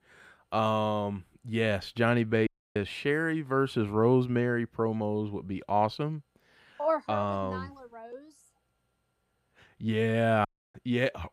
Um, yes. Johnny Bates says Sherry versus Rosemary promos would be awesome. Or her um, Nyla Rose. Yeah,